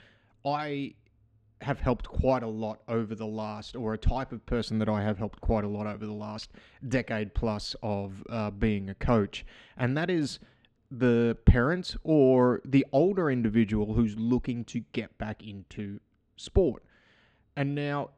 I have helped quite a lot over the last, or a type of person that I have helped quite a lot over the last decade plus of uh, being a coach. And that is the parent or the older individual who's looking to get back into sport. And now